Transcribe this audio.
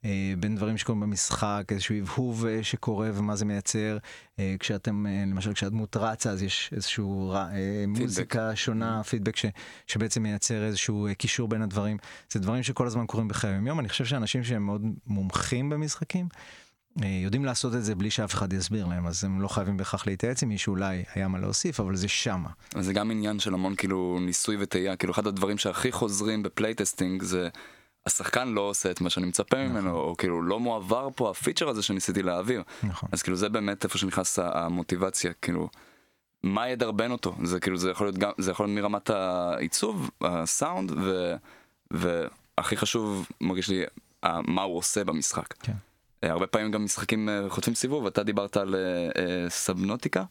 בין דברים שקורים במשחק, איזשהו הבהוב uh, שקורה ומה זה מייצר. Uh, כשאתם, uh, למשל, כשהדמות רצה, אז יש איזשהו uh, מוזיקה שונה, פידבק, ש, שבעצם מייצר איזשהו קישור uh, בין הדברים. זה דברים שכל הזמן קורים בחיי היום. אני חושב שאנשים שהם מאוד מומחים במשחקים, יודעים לעשות את זה בלי שאף אחד יסביר להם, אז הם לא חייבים בהכרח להתייעץ עם מי שאולי היה מה להוסיף, אבל זה שם. זה גם עניין של המון כאילו ניסוי וטעייה, כאילו אחד הדברים שהכי חוזרים בפלייטסטינג זה, השחקן לא עושה את מה שאני מצפה ממנו, נכון. או כאילו לא מועבר פה הפיצ'ר הזה שניסיתי להעביר. נכון. אז כאילו זה באמת איפה שנכנס המוטיבציה, כאילו, מה ידרבן אותו, זה כאילו, זה יכול להיות גם, זה יכול להיות מרמת העיצוב, הסאונד, ו, והכי חשוב, מרגיש לי, מה הוא עושה במשחק. כן. הרבה פעמים גם משחקים חוטפים סיבוב, אתה דיברת על אה, אה, סבנוטיקה.